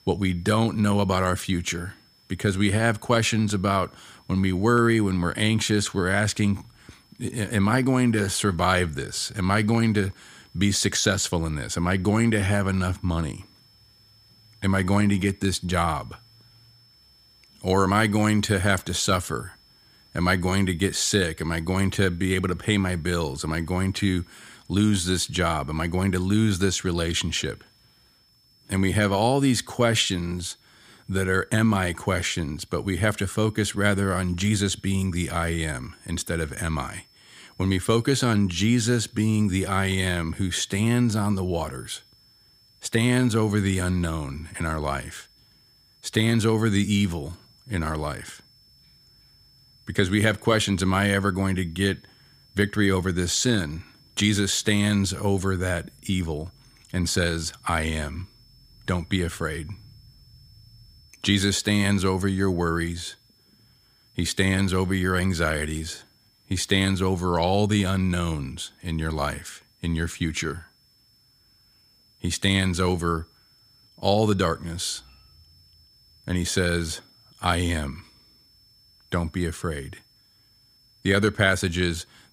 what we don't know about our future because we have questions about when we worry when we're anxious we're asking am i going to survive this am i going to be successful in this? Am I going to have enough money? Am I going to get this job? Or am I going to have to suffer? Am I going to get sick? Am I going to be able to pay my bills? Am I going to lose this job? Am I going to lose this relationship? And we have all these questions that are am I questions, but we have to focus rather on Jesus being the I am instead of am I. When we focus on Jesus being the I am who stands on the waters, stands over the unknown in our life, stands over the evil in our life, because we have questions, am I ever going to get victory over this sin? Jesus stands over that evil and says, I am. Don't be afraid. Jesus stands over your worries, he stands over your anxieties. He stands over all the unknowns in your life, in your future. He stands over all the darkness and he says, "I am. Don't be afraid." The other passages